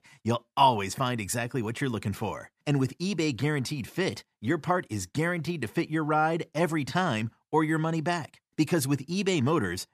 you'll always find exactly what you're looking for. And with eBay Guaranteed Fit, your part is guaranteed to fit your ride every time or your money back. Because with eBay Motors,